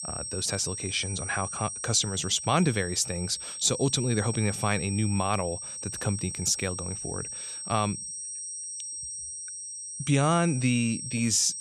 uh, those test locations on how co- customers respond to various things. So ultimately, they're hoping to find a new model that the company can scale going forward. Um, beyond the, these